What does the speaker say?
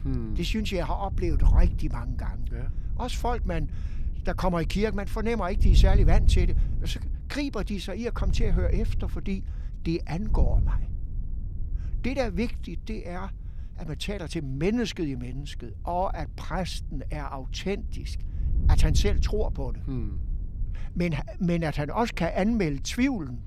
Det synes jeg, jeg har oplevet rigtig mange gange. Ja. Også folk, man der kommer i kirke, man fornemmer ikke, de er særlig vant til det, Men så griber de sig i at komme til at høre efter, fordi det angår mig. Det, der er vigtigt, det er, at man taler til mennesket i mennesket, og at præsten er autentisk, at han selv tror på det. Hmm. Men, men at han også kan anmelde tvivlen, ja.